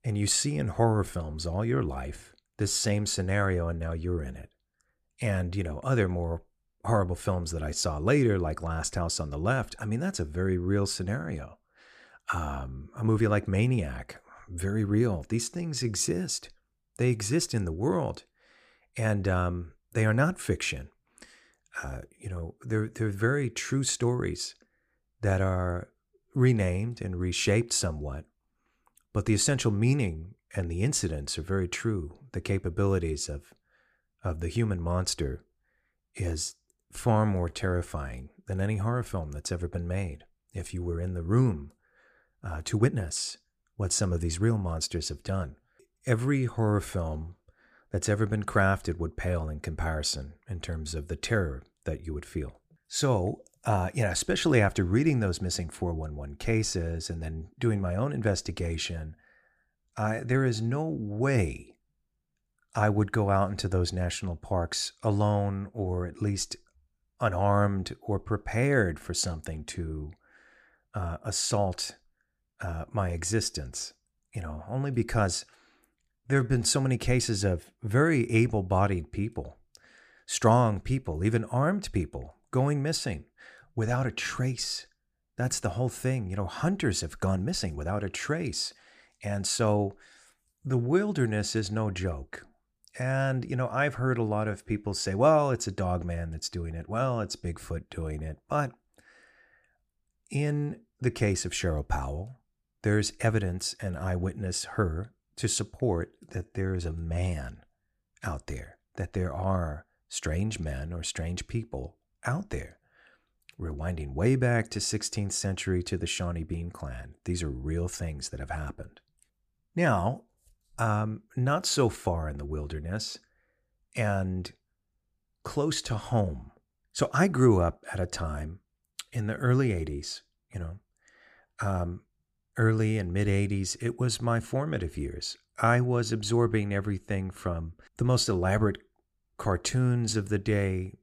and you see in horror films all your life this same scenario, and now you're in it. And you know, other more horrible films that I saw later, like "Last House on the Left," I mean, that's a very real scenario. Um, a movie like Maniac, very real. These things exist. They exist in the world. And um, they are not fiction. Uh, you know, they're, they're very true stories that are renamed and reshaped somewhat. But the essential meaning and the incidents are very true. The capabilities of of the human monster is far more terrifying than any horror film that's ever been made. If you were in the room, uh, to witness what some of these real monsters have done, every horror film that's ever been crafted would pale in comparison in terms of the terror that you would feel. So, uh, you know, especially after reading those missing four one one cases and then doing my own investigation, I, there is no way I would go out into those national parks alone, or at least unarmed or prepared for something to uh, assault. Uh, my existence, you know, only because there have been so many cases of very able bodied people, strong people, even armed people going missing without a trace. That's the whole thing. You know, hunters have gone missing without a trace. And so the wilderness is no joke. And, you know, I've heard a lot of people say, well, it's a dog man that's doing it. Well, it's Bigfoot doing it. But in the case of Cheryl Powell, there's evidence and eyewitness her to support that there is a man out there. That there are strange men or strange people out there. Rewinding way back to 16th century to the Shawnee Bean Clan. These are real things that have happened. Now, um, not so far in the wilderness, and close to home. So I grew up at a time in the early 80s. You know, um. Early and mid 80s, it was my formative years. I was absorbing everything from the most elaborate cartoons of the day